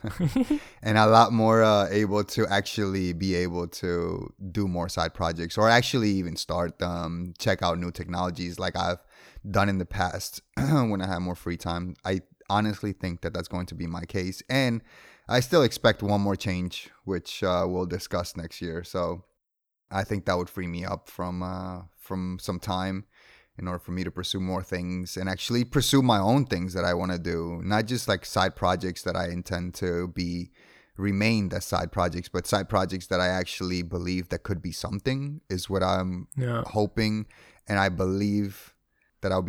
and a lot more uh, able to actually be able to do more side projects or actually even start um, check out new technologies like I've done in the past when I have more free time. I honestly think that that's going to be my case. And I still expect one more change, which uh, we'll discuss next year. So I think that would free me up from uh, from some time in order for me to pursue more things and actually pursue my own things that i want to do not just like side projects that i intend to be remained as side projects but side projects that i actually believe that could be something is what i'm yeah. hoping and i believe that